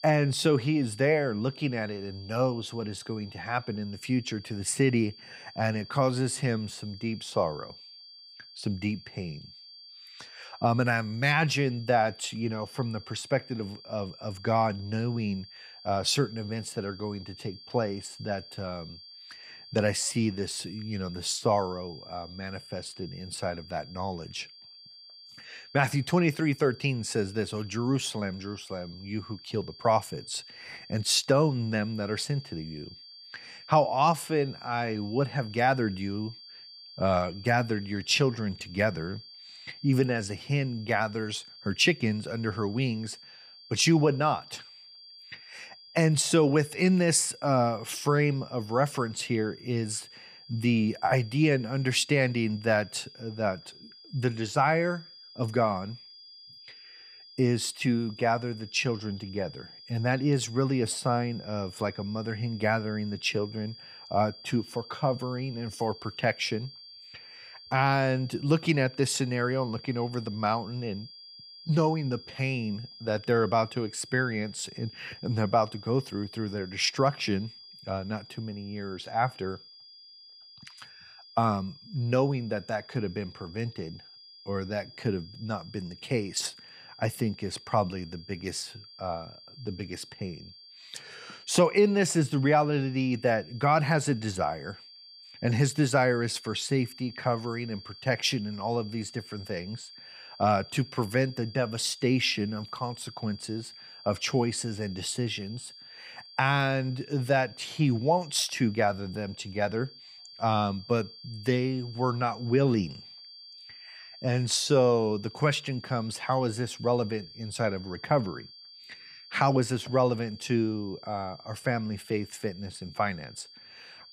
and so he is there looking at it and knows what is going to happen in the future to the city and it causes him some deep sorrow some deep pain um, and i imagine that you know from the perspective of, of of god knowing uh certain events that are going to take place that um that I see this, you know, the sorrow uh, manifested inside of that knowledge. Matthew twenty three thirteen says this: "O Jerusalem, Jerusalem, you who killed the prophets and stone them that are sent to you, how often I would have gathered you, uh, gathered your children together, even as a hen gathers her chickens under her wings, but you would not." And so, within this uh, frame of reference, here is the idea and understanding that that the desire of God is to gather the children together, and that is really a sign of like a mother hen gathering the children uh, to for covering and for protection, and looking at this scenario and looking over the mountain and knowing the pain that they're about to experience and, and they're about to go through through their destruction uh, not too many years after um, knowing that that could have been prevented or that could have not been the case i think is probably the biggest uh, the biggest pain so in this is the reality that god has a desire and his desire is for safety covering and protection and all of these different things uh, to prevent the devastation of consequences of choices and decisions, and that he wants to gather them together, um, but they were not willing. And so the question comes how is this relevant inside of recovery? How is this relevant to uh, our family, faith, fitness, and finance?